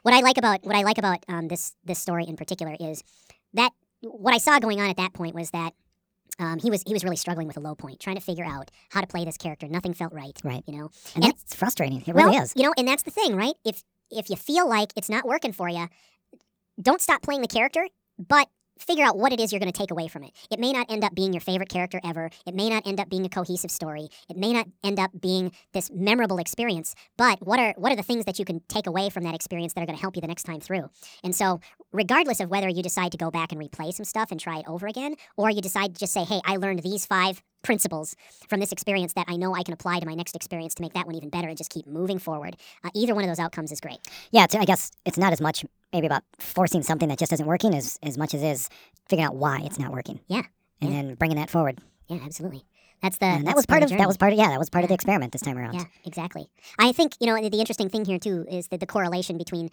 what I like about what I like about um, this this story in particular is that what I saw going on at that point was that um, he was he was really struggling with a low point, trying to figure out. How to play this character. Nothing felt right. Right. You know? And, and that's it's, frustrating. It well, really is. You know, and that's the thing, right? If if you feel like it's not working for you, don't stop playing the character, but figure out what it is you're gonna take away from it. It may not end up being your favorite character ever. It may not end up being a cohesive story. It may not end up being this memorable experience. But what are what are the things that you can take away from that experience that are going to help you the next time through? And so, regardless of whether you decide to go back and replay some stuff and try it over again, or you decide to just say, "Hey, I learned these five principles from this experience that I know I can apply to my next experience to make that one even better," and just keep moving forward. Uh, either one of those outcomes is great. Yeah, it's, I guess it's not as much. Maybe about forcing something that just isn't working as as much as is figuring out why it's not working yeah and yeah. then bringing that forward yeah absolutely that's the and that's that was part, part of that was part of yeah that was part yeah. of the experiment this time around yeah exactly i think you know the, the interesting thing here too is that the correlation between